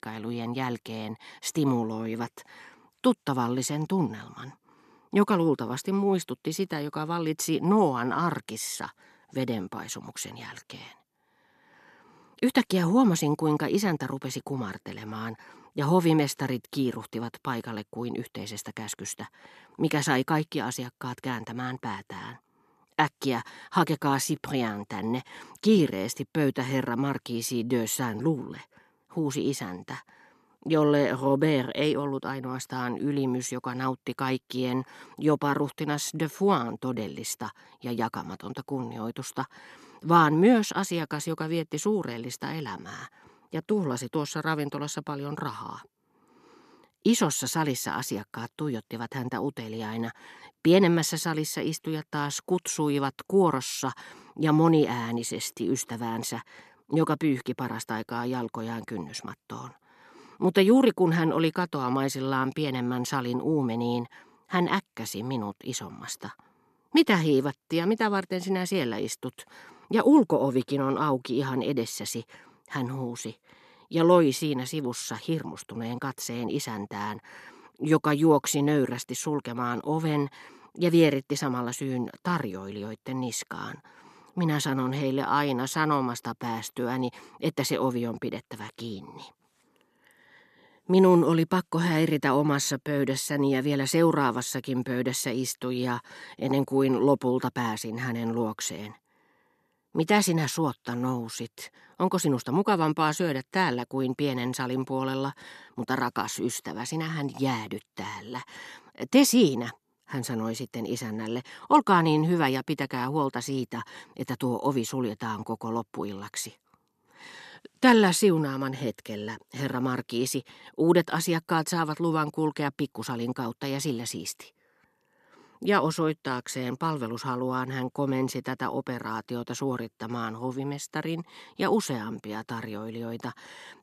jälkeen stimuloivat tuttavallisen tunnelman, joka luultavasti muistutti sitä, joka vallitsi Noan arkissa vedenpaisumuksen jälkeen. Yhtäkkiä huomasin, kuinka isäntä rupesi kumartelemaan, ja hovimestarit kiiruhtivat paikalle kuin yhteisestä käskystä, mikä sai kaikki asiakkaat kääntämään päätään. Äkkiä, hakekaa Cyprien tänne, kiireesti pöytä herra markiisi de Saint-Lulle, huusi isäntä. Jolle Robert ei ollut ainoastaan ylimys, joka nautti kaikkien, jopa ruhtinas de Fuan todellista ja jakamatonta kunnioitusta, vaan myös asiakas, joka vietti suurellista elämää ja tuhlasi tuossa ravintolassa paljon rahaa. Isossa salissa asiakkaat tuijottivat häntä uteliaina, pienemmässä salissa istujat taas kutsuivat kuorossa ja moniäänisesti ystäväänsä, joka pyyhki parasta aikaa jalkojaan kynnysmattoon. Mutta juuri kun hän oli katoamaisillaan pienemmän salin uumeniin, hän äkkäsi minut isommasta mitä hiivatti ja mitä varten sinä siellä istut ja ulkoovikin on auki ihan edessäsi hän huusi ja loi siinä sivussa hirmustuneen katseen isäntään joka juoksi nöyrästi sulkemaan oven ja vieritti samalla syyn tarjoilijoitten niskaan minä sanon heille aina sanomasta päästyäni että se ovi on pidettävä kiinni Minun oli pakko häiritä omassa pöydässäni ja vielä seuraavassakin pöydässä istui ja ennen kuin lopulta pääsin hänen luokseen. Mitä sinä suotta nousit? Onko sinusta mukavampaa syödä täällä kuin pienen salin puolella? Mutta rakas ystävä, sinähän jäädyt täällä. Te siinä, hän sanoi sitten isännälle. Olkaa niin hyvä ja pitäkää huolta siitä, että tuo ovi suljetaan koko loppuillaksi. Tällä siunaaman hetkellä, herra Markiisi, uudet asiakkaat saavat luvan kulkea pikkusalin kautta ja sillä siisti. Ja osoittaakseen palvelushaluaan hän komensi tätä operaatiota suorittamaan hovimestarin ja useampia tarjoilijoita,